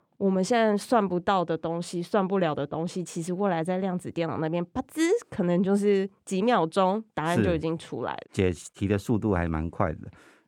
我们现在算不到的东西，算不了的东西，其实未来在量子电脑那边，啪滋，可能就是几秒钟，答案就已经出来了，了。解题的速度还蛮快的